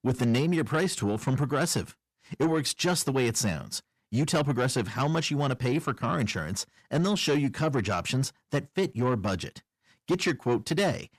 with the Name Your Price tool from Progressive. It works just the way it sounds. You tell Progressive how much you want to pay for car insurance, and they'll show you coverage options that fit your budget. Get your quote today